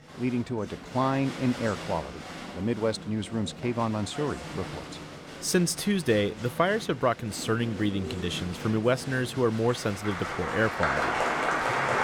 leading to a decline in air quality. The Midwest Newsroom's Kavon Mansouri reports. Since Tuesday, the fires have brought concerning breathing conditions for Midwesterners who are more sensitive to poor air quality